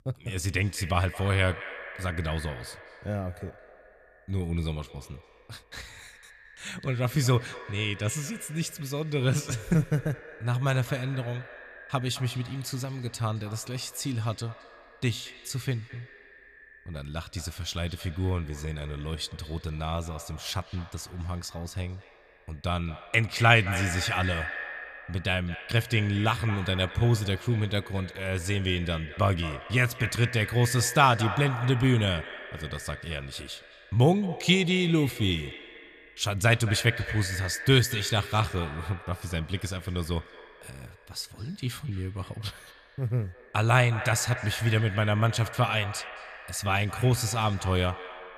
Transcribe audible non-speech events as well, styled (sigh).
(laughs) ja, sie denkt, sie war halt vorher, sah genauso aus. Ja, okay. Nur ohne Sommersprossen. (laughs) und Ruffy so: Nee, das ist jetzt nichts Besonderes. (laughs) Nach meiner Veränderung habe ich mich mit ihm zusammengetan, der das gleiche Ziel hatte: dich zu finden. Und dann lacht diese verschleierte Figur und wir sehen eine leuchtend rote Nase aus dem Schatten des Umhangs raushängen. Und dann entkleiden sie sich alle. Mit deinem kräftigen Lachen und einer Pose der Crew im Hintergrund äh, sehen wir ihn dann Buggy. Jetzt betritt der große Star die blendende Bühne. Also, das sagt er nicht ich. Monkey die Luffy. Schon seit du mich weggepustet hast, döste ich nach Rache. Und Ruffy, sein Blick ist einfach nur so. Äh, was wollen die von mir überhaupt? (laughs) Allein, das hat mich wieder mit meiner Mannschaft vereint. Es war ein großes Abenteuer.